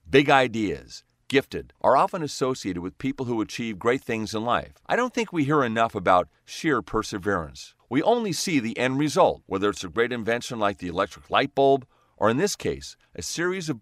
big ideas, gifted are often associated with people who achieve great things in life. I don't think we hear enough about sheer perseverance. We only see the end result, whether it's a great invention like the electric light bulb. Or, in this case, a series of